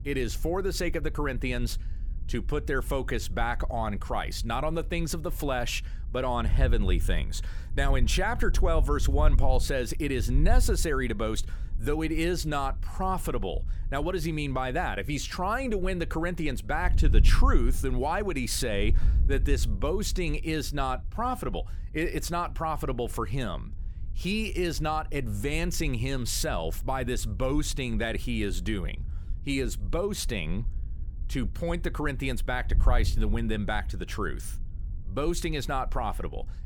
it is for the sake of the Corinthians to put their focus back on Christ, not on the things of the flesh, but on heavenly things. Now, in chapter 12, verse 1, Paul says, It is necessary to boast, though it is not profitable. Now, what does he mean by that? If he's trying to win the Corinthians back to the truth, then why would he say that this boasting is not profitable? It's not profitable for him. He is not advancing himself by this boasting that he is doing. He is boasting to point the Corinthians back to Christ and to win them back to the truth. Boasting is not profitable.